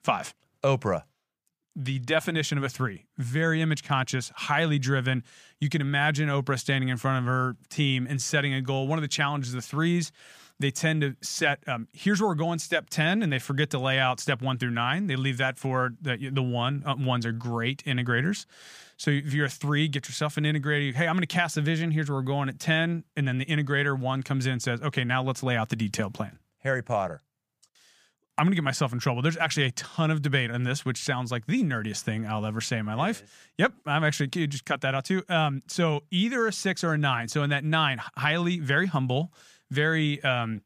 Five. Oprah. The definition of a three. Very image conscious, highly driven. You can imagine Oprah standing in front of her team and setting a goal. One of the challenges of the threes, they tend to set, um, here's where we're going, step 10, and they forget to lay out step one through nine. They leave that for the, the one. Uh, ones are great integrators so if you're a three get yourself an integrator hey i'm gonna cast a vision here's where we're going at 10 and then the integrator one comes in and says okay now let's lay out the detailed plan harry potter i'm gonna get myself in trouble there's actually a ton of debate on this which sounds like the nerdiest thing i'll ever say in my it life is. yep i'm actually you just cut that out too um, so either a six or a nine so in that nine highly very humble very um,